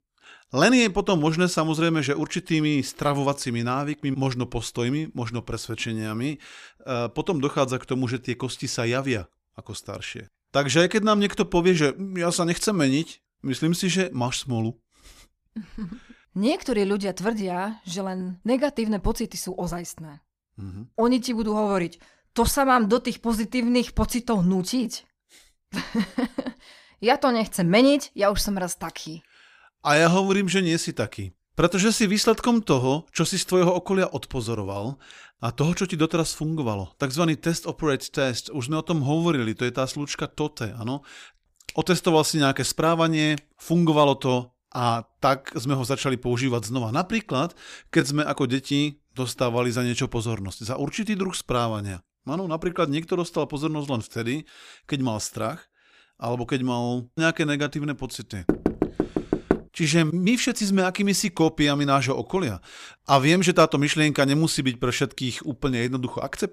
Len je potom možné, samozrejme, že určitými stravovacími návykmi, možno postojmi, možno presvedčeniami, e, potom dochádza k tomu, že tie kosti sa javia ako staršie. Takže aj keď nám niekto povie, že ja sa nechcem meniť, myslím si, že máš smolu. Niektorí ľudia tvrdia, že len negatívne pocity sú ozajstné. Uh-huh. Oni ti budú hovoriť, to sa mám do tých pozitívnych pocitov nútiť. ja to nechcem meniť, ja už som raz taký. A ja hovorím, že nie si taký. Pretože si výsledkom toho, čo si z tvojho okolia odpozoroval a toho, čo ti doteraz fungovalo. Takzvaný test operate test, už sme o tom hovorili, to je tá slučka TOTE, Otestoval si nejaké správanie, fungovalo to a tak sme ho začali používať znova. Napríklad, keď sme ako deti dostávali za niečo pozornosť, za určitý druh správania. Ano, napríklad niekto dostal pozornosť len vtedy, keď mal strach alebo keď mal nejaké negatívne pocity. Čiže my všetci sme si kópiami nášho okolia. A viem, že táto myšlienka nemusí byť pre všetkých úplne jednoducho